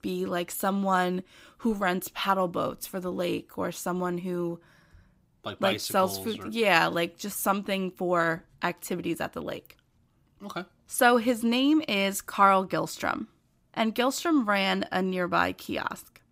be like someone who rents paddle boats for the lake or someone who like, like sells food, or- yeah, like just something for activities at the lake. Okay, so his name is Carl Gilstrom, and Gilstrom ran a nearby kiosk.